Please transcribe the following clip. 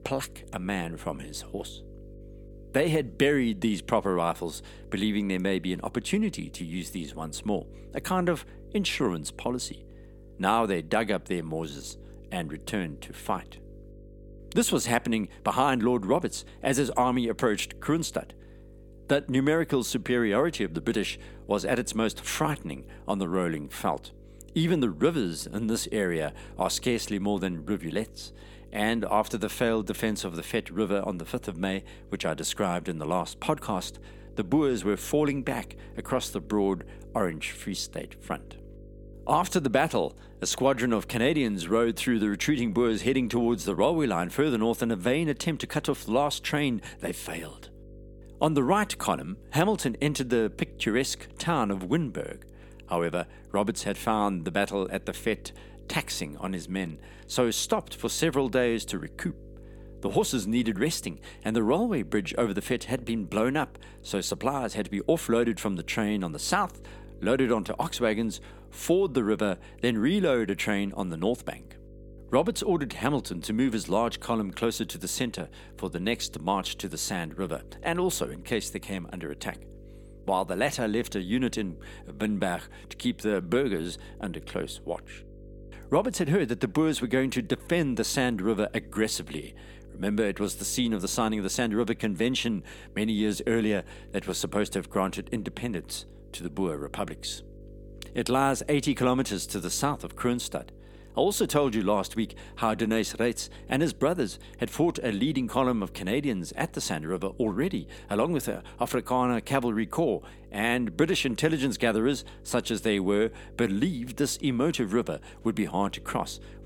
pluck a man from his horse. They had buried these proper rifles, believing there may be an opportunity to use these once more—a kind of insurance policy. Now they dug up their morses and returned to fight this was happening behind lord roberts as his army approached kroonstad that numerical superiority of the british was at its most frightening on the rolling felt. even the rivers in this area are scarcely more than rivulets and after the failed defence of the fet river on the fifth of may which i described in the last podcast the boers were falling back across the broad orange free state front. After the battle, a squadron of Canadians rode through the retreating Boers heading towards the railway line further north in a vain attempt to cut off the last train they failed. On the right column, Hamilton entered the picturesque town of Winburg. However, Roberts had found the battle at the Fete taxing on his men, so stopped for several days to recoup. The horses needed resting, and the railway bridge over the Fete had been blown up, so supplies had to be offloaded from the train on the south. Loaded onto ox wagons, ford the river, then reload a train on the north bank. Roberts ordered Hamilton to move his large column closer to the centre for the next march to the Sand River, and also in case they came under attack, while the latter left a unit in Winbach to keep the Burgers under close watch. Roberts had heard that the Boers were going to defend the Sand River aggressively. Remember, it was the scene of the signing of the Sand River Convention many years earlier that was supposed to have granted independence. To the Boer Republics. It lies 80 kilometres to the south of Kroonstad. I also told you last week how Denise Reitz and his brothers had fought a leading column of Canadians at the Sand River already, along with the Afrikaner Cavalry Corps, and British intelligence gatherers, such as they were, believed this emotive river would be hard to cross